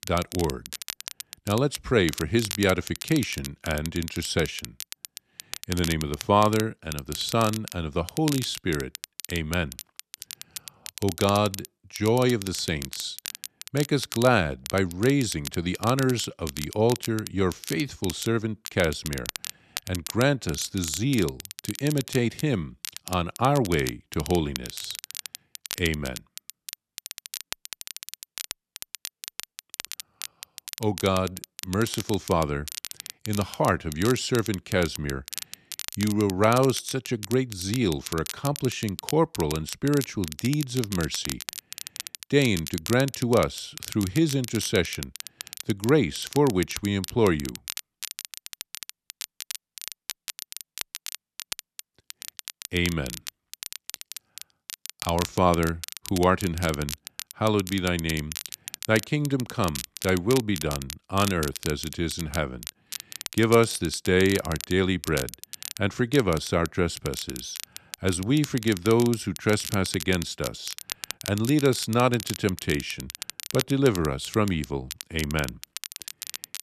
Now let's pray for his beatification and intercession In the name of the Father and of the Son and of the Holy Spirit Amen O God joy of the saints make us glad by raising to the honors of the altar your faithful servant Casimir and grant us the zeal to imitate him on our way to holiness. Amen. O God, merciful Father, in the heart of your servant Casimir, you aroused such a great zeal for accomplishing corporal and spiritual deeds of mercy. Deign to grant to us, through his intercession, the grace for which we implore you. Amen. Our Father, who art in heaven, hallowed be thy name. Thy kingdom come, thy will be done, on earth as it is in heaven. Give us this day our daily bread, and forgive us our trespasses, as we forgive those who trespass against us. And lead us not into temptation, but deliver us from evil. Amen.